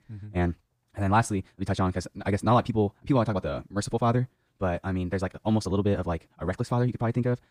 And and then lastly, let me touch on because I guess not a lot of people people want to talk about the merciful Father, but I mean, there's like almost a little bit of like a reckless father you could probably think of